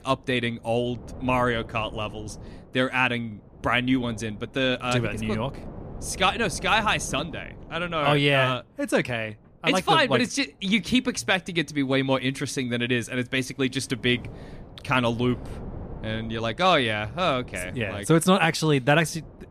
updating old Mario Kart levels, they're adding brand new ones in. But the uh, Do think about New called- York. Sky no sky high Sunday. I don't know. Oh yeah, uh, it's okay. I it's like fine, the, like, but it's just, you keep expecting it to be way more interesting than it is, and it's basically just a big kind of loop. And you're like, oh yeah, oh okay, yeah. Like, so it's not actually that.